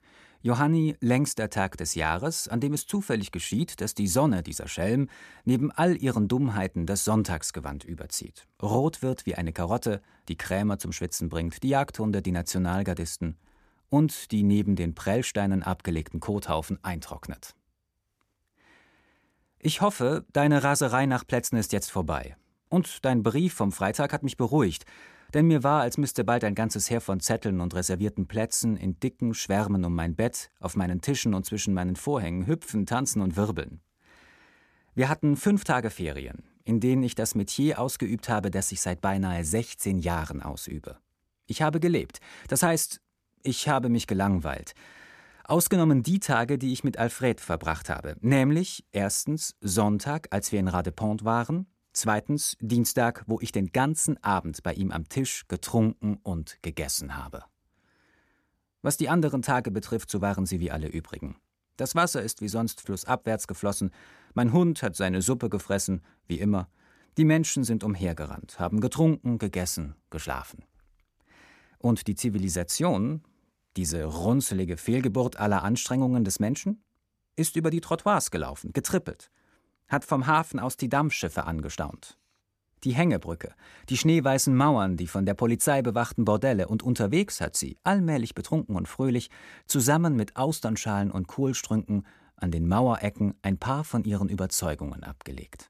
Johanni, längst der Tag des Jahres, an dem es zufällig geschieht, dass die Sonne, dieser Schelm, neben all ihren Dummheiten das Sonntagsgewand überzieht, rot wird wie eine Karotte, die Krämer zum Schwitzen bringt, die Jagdhunde, die Nationalgardisten und die neben den Prellsteinen abgelegten Kothaufen eintrocknet. Ich hoffe, deine Raserei nach Plätzen ist jetzt vorbei, und dein Brief vom Freitag hat mich beruhigt, denn mir war, als müsste bald ein ganzes Heer von Zetteln und reservierten Plätzen in dicken Schwärmen um mein Bett, auf meinen Tischen und zwischen meinen Vorhängen hüpfen, tanzen und wirbeln. Wir hatten fünf Tage Ferien, in denen ich das Metier ausgeübt habe, das ich seit beinahe 16 Jahren ausübe. Ich habe gelebt. Das heißt, ich habe mich gelangweilt. Ausgenommen die Tage, die ich mit Alfred verbracht habe. Nämlich, erstens, Sonntag, als wir in Radepont waren, Zweitens, Dienstag, wo ich den ganzen Abend bei ihm am Tisch getrunken und gegessen habe. Was die anderen Tage betrifft, so waren sie wie alle übrigen. Das Wasser ist wie sonst flussabwärts geflossen, mein Hund hat seine Suppe gefressen, wie immer. Die Menschen sind umhergerannt, haben getrunken, gegessen, geschlafen. Und die Zivilisation, diese runzelige Fehlgeburt aller Anstrengungen des Menschen, ist über die Trottoirs gelaufen, getrippelt hat vom Hafen aus die Dampfschiffe angestaunt. Die Hängebrücke, die schneeweißen Mauern, die von der Polizei bewachten Bordelle und unterwegs hat sie, allmählich betrunken und fröhlich, zusammen mit Austernschalen und Kohlstrünken an den Mauerecken ein paar von ihren Überzeugungen abgelegt.